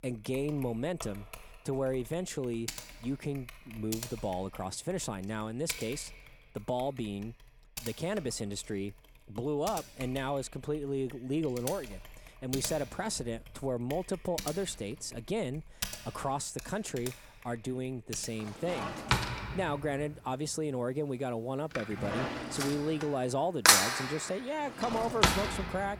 and gain momentum to where eventually you can move the ball across the finish line. Now, in this case, the ball being the cannabis industry. Blew up and now is completely legal in Oregon. And we set a precedent to where multiple other states, again, across the country, are doing the same thing. Now, granted, obviously in Oregon, we got to one up everybody. So we legalize all the drugs and just say, yeah, come over, smoke some